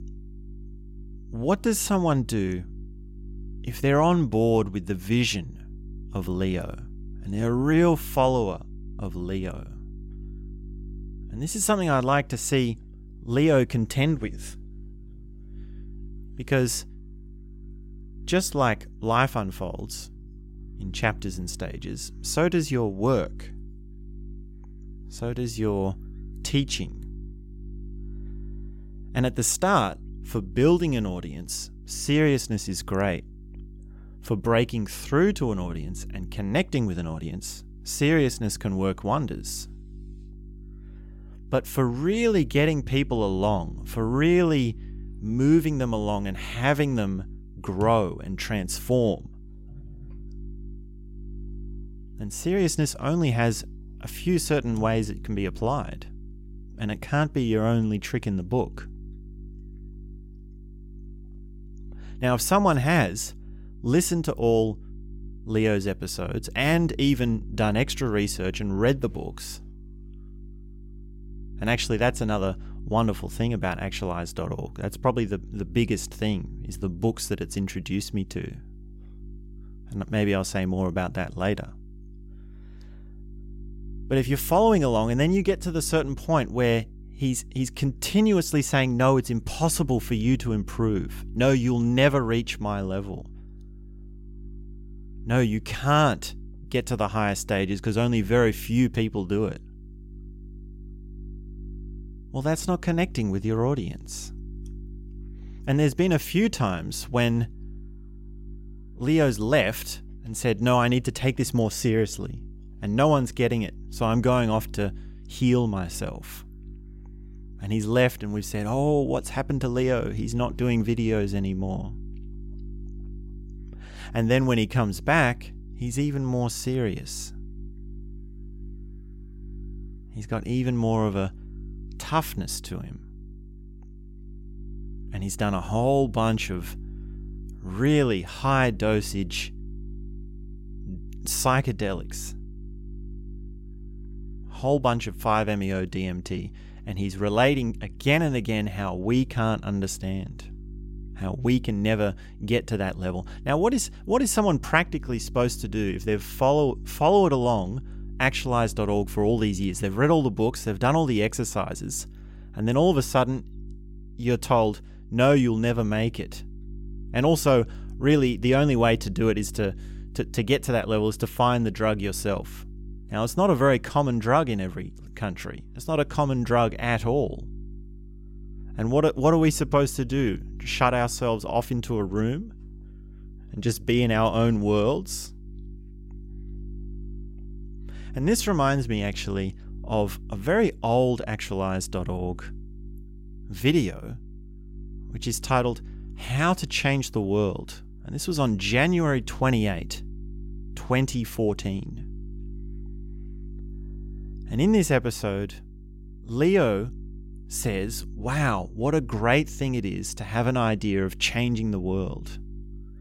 what does someone do? If they're on board with the vision of Leo, and they're a real follower of Leo. And this is something I'd like to see Leo contend with. Because just like life unfolds in chapters and stages, so does your work. So does your teaching. And at the start, for building an audience, seriousness is great. For breaking through to an audience and connecting with an audience, seriousness can work wonders. But for really getting people along, for really moving them along and having them grow and transform, then seriousness only has a few certain ways it can be applied. And it can't be your only trick in the book. Now, if someone has, listen to all leo's episodes and even done extra research and read the books and actually that's another wonderful thing about actualize.org that's probably the the biggest thing is the books that it's introduced me to and maybe I'll say more about that later but if you're following along and then you get to the certain point where he's he's continuously saying no it's impossible for you to improve no you'll never reach my level no, you can't get to the higher stages because only very few people do it. Well, that's not connecting with your audience. And there's been a few times when Leo's left and said, No, I need to take this more seriously. And no one's getting it. So I'm going off to heal myself. And he's left, and we've said, Oh, what's happened to Leo? He's not doing videos anymore and then when he comes back he's even more serious he's got even more of a toughness to him and he's done a whole bunch of really high dosage psychedelics whole bunch of 5-MeO-DMT and he's relating again and again how we can't understand now, we can never get to that level. Now, what is what is someone practically supposed to do if they've follow, followed along actualize.org for all these years? They've read all the books, they've done all the exercises, and then all of a sudden, you're told, "No, you'll never make it." And also, really, the only way to do it is to, to, to get to that level is to find the drug yourself. Now, it's not a very common drug in every country. It's not a common drug at all. And what, what are we supposed to do? Just shut ourselves off into a room? And just be in our own worlds? And this reminds me actually of a very old Actualize.org video. Which is titled, How to Change the World. And this was on January 28, 2014. And in this episode, Leo... Says, wow, what a great thing it is to have an idea of changing the world.